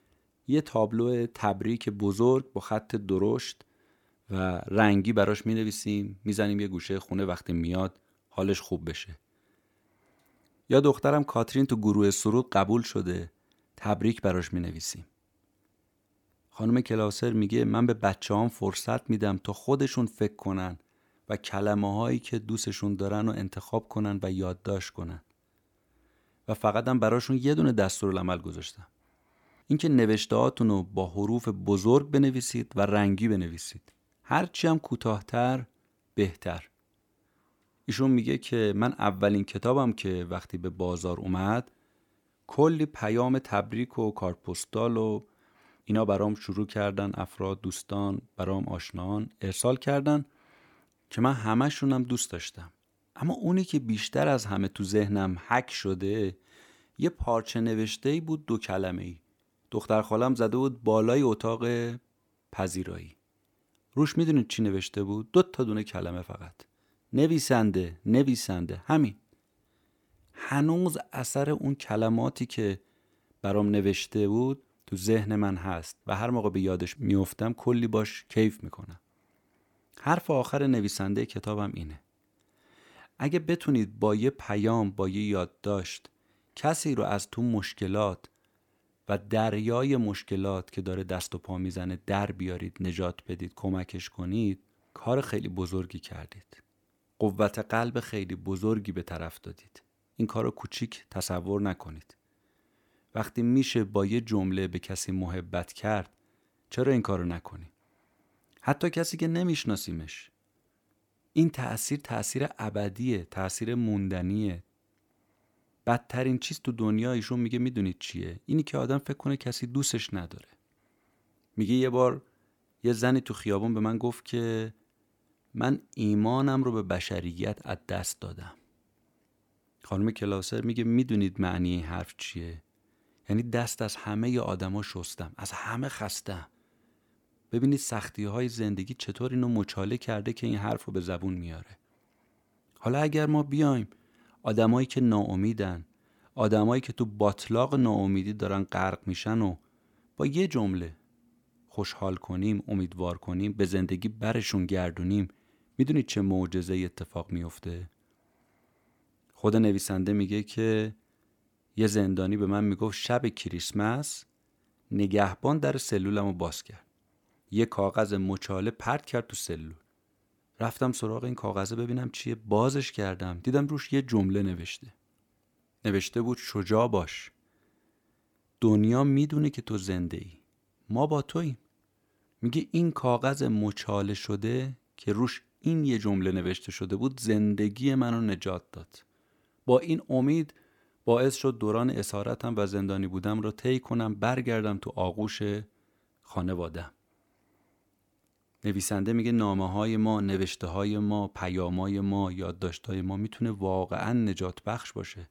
یه تابلو تبریک بزرگ با خط درشت و رنگی براش می نویسیم می زنیم یه گوشه خونه وقتی میاد حالش خوب بشه یا دخترم کاترین تو گروه سرود قبول شده تبریک براش می نویسیم خانم کلاسر میگه من به بچه هم فرصت میدم تا خودشون فکر کنن و کلمه هایی که دوستشون دارن رو انتخاب کنن و یادداشت کنن و فقط براشون یه دونه دستور گذاشتم اینکه نوشتهاتونو رو با حروف بزرگ بنویسید و رنگی بنویسید هرچی هم کوتاهتر بهتر ایشون میگه که من اولین کتابم که وقتی به بازار اومد کلی پیام تبریک و کارپستال و اینا برام شروع کردن افراد دوستان برام آشنان ارسال کردن که من همه شونم دوست داشتم اما اونی که بیشتر از همه تو ذهنم حک شده یه پارچه نوشتهی بود دو کلمه ای دختر خالم زده بود بالای اتاق پذیرایی روش میدونید چی نوشته بود دو تا دونه کلمه فقط نویسنده نویسنده همین هنوز اثر اون کلماتی که برام نوشته بود تو ذهن من هست و هر موقع به یادش میفتم کلی باش کیف میکنم حرف آخر نویسنده کتابم اینه اگه بتونید با یه پیام با یه یادداشت کسی رو از تو مشکلات و دریای مشکلات که داره دست و پا میزنه در بیارید نجات بدید کمکش کنید کار خیلی بزرگی کردید قوت قلب خیلی بزرگی به طرف دادید این کار رو کوچیک تصور نکنید وقتی میشه با یه جمله به کسی محبت کرد چرا این کارو نکنید؟ حتی کسی که نمیشناسیمش این تاثیر تاثیر ابدیه تاثیر موندنیه بدترین چیز تو دنیا ایشون میگه میدونید چیه اینی که آدم فکر کنه کسی دوستش نداره میگه یه بار یه زنی تو خیابون به من گفت که من ایمانم رو به بشریت از دست دادم خانم کلاسر میگه میدونید معنی این حرف چیه یعنی دست از همه ی آدما شستم از همه خستم ببینید سختی های زندگی چطور اینو مچاله کرده که این حرف رو به زبون میاره حالا اگر ما بیایم آدمایی که ناامیدن آدمایی که تو باطلاق ناامیدی دارن غرق میشن و با یه جمله خوشحال کنیم امیدوار کنیم به زندگی برشون گردونیم میدونید چه معجزه اتفاق میفته خود نویسنده میگه که یه زندانی به من میگفت شب کریسمس نگهبان در سلولم رو باز کرد یه کاغذ مچاله پرد کرد تو سلول رفتم سراغ این کاغذه ببینم چیه بازش کردم دیدم روش یه جمله نوشته نوشته بود شجا باش دنیا میدونه که تو زنده ای ما با تو میگه این کاغذ مچاله شده که روش این یه جمله نوشته شده بود زندگی منو نجات داد با این امید باعث شد دوران اسارتم و زندانی بودم رو طی کنم برگردم تو آغوش خانوادم نویسنده میگه نامه های ما، نوشته های ما، پیامهای ما، یاد های ما میتونه واقعا نجات بخش باشه.